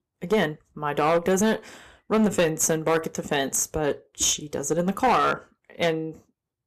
again, my dog doesn't run the fence and bark at the fence but she does it in the car and